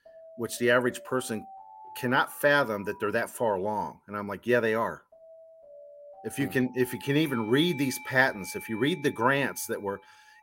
which the average person cannot fathom that they're that far along. And I'm like, yeah, they are. If you hmm. can, if you can even read these patents, if you read the grants that were